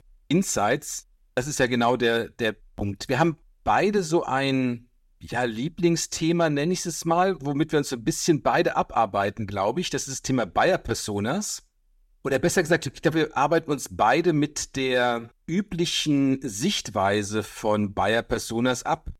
Insights. Das ist ja genau der, der Punkt. Wir haben beide so ein. Ja, Lieblingsthema nenne ich es mal, womit wir uns ein bisschen beide abarbeiten, glaube ich. Das ist das Thema Bayer Personas. Oder besser gesagt, ich glaube, wir arbeiten uns beide mit der üblichen Sichtweise von Bayer Personas ab,